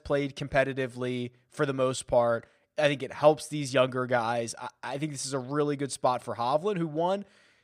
played competitively for the most part. I think it helps these younger guys. I, I think this is a really good spot for Hovland, who won.